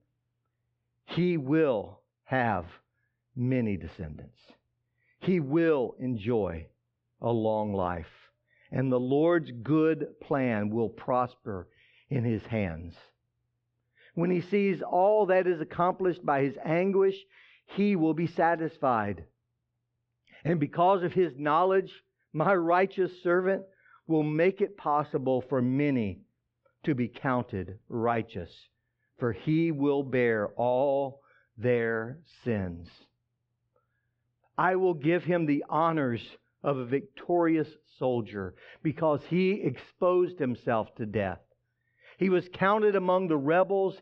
he will have many descendants. He will enjoy a long life, and the Lord's good plan will prosper in his hands. When he sees all that is accomplished by his anguish, he will be satisfied. And because of his knowledge, my righteous servant. Will make it possible for many to be counted righteous, for he will bear all their sins. I will give him the honors of a victorious soldier because he exposed himself to death. He was counted among the rebels.